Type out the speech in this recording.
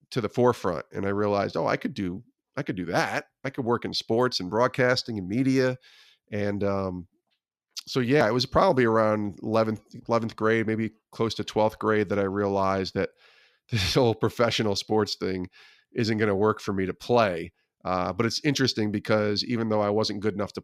to the forefront, and I realized, oh, I could do I could do that. I could work in sports and broadcasting and media, and um, so yeah, it was probably around eleventh eleventh grade, maybe close to twelfth grade, that I realized that this whole professional sports thing isn't going to work for me to play. Uh, but it's interesting because even though I wasn't good enough to